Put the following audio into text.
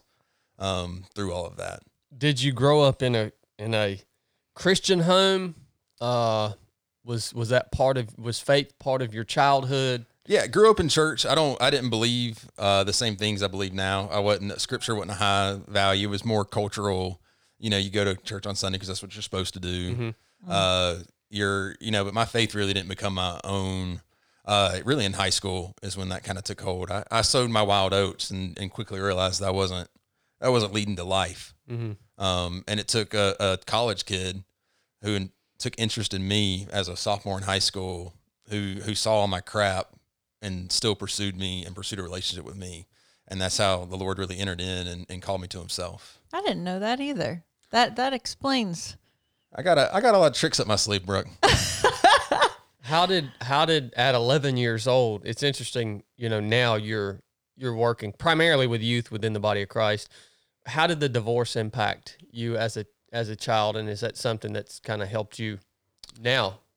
um, through all of that. Did you grow up in a, in a, christian home uh was was that part of was faith part of your childhood yeah I grew up in church i don't i didn't believe uh the same things i believe now i wasn't scripture wasn't a high value it was more cultural you know you go to church on sunday because that's what you're supposed to do mm-hmm. Mm-hmm. uh you're you know but my faith really didn't become my own uh really in high school is when that kind of took hold I, I sowed my wild oats and, and quickly realized that i wasn't that wasn't leading to life. Mm-hmm. Um, and it took a, a college kid who in, took interest in me as a sophomore in high school who who saw all my crap and still pursued me and pursued a relationship with me. And that's how the Lord really entered in and, and called me to himself. I didn't know that either. That that explains I got a I got a lot of tricks up my sleeve, Brooke. how did how did at eleven years old it's interesting, you know, now you're you're working primarily with youth within the body of Christ how did the divorce impact you as a, as a child? And is that something that's kind of helped you now